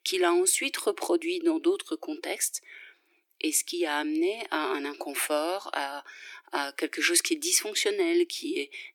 qu'il a ensuite reproduit dans d'autres contextes. Et ce qui a amené à un inconfort, à, à quelque chose qui est dysfonctionnel, qui est